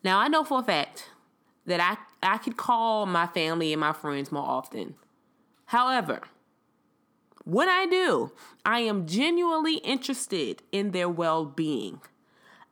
Now I know for a fact that I I could call my family and my friends more often. However. What I do, I am genuinely interested in their well being.